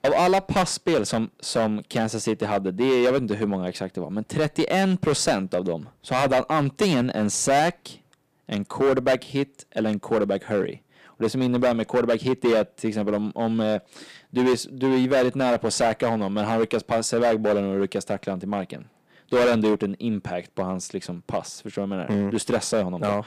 Av alla passspel som, som Kansas City hade, det är, jag vet inte hur många exakt det var, men 31% av dem så hade han antingen en sack, en quarterback hit eller en quarterback hurry. Det som innebär med quarterback-hit är att, till om, om du, är, du är väldigt nära på att säkra honom, men han lyckas passa iväg bollen och du lyckas tackla honom till marken. Då har du ändå gjort en impact på hans liksom, pass, förstår du mm. Du stressar ju honom. Ja.